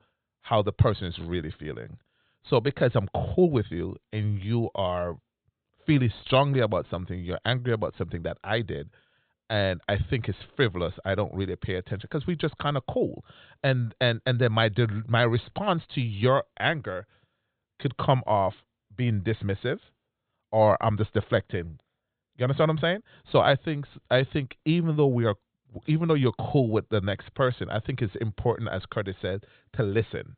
how the person is really feeling. So because I'm cool with you and you are feeling strongly about something, you're angry about something that I did and I think it's frivolous. I don't really pay attention because we just kind of cool, and, and and then my di- my response to your anger could come off being dismissive, or I'm just deflecting. You understand what I'm saying? So I think I think even though we are, even though you're cool with the next person, I think it's important, as Curtis said, to listen